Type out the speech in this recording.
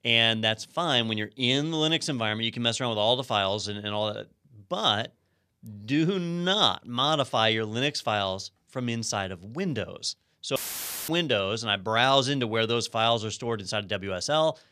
and that's fine when you're in the linux environment you can mess around with all the files and, and all that but do not modify your linux files from inside of windows so windows and i browse into where those files are stored inside of wsl